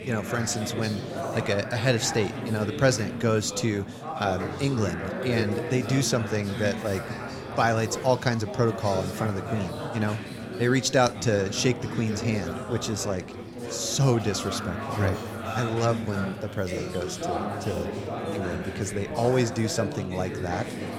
you know, for instance, when like a, a head of state, you know, the president goes to um, England and they do something that like violates all kinds of protocol in front of the Queen. You know, they reached out to shake the Queen's hand, which is like so disrespectful, right? right? I love when the president goes to to england because they always do something like that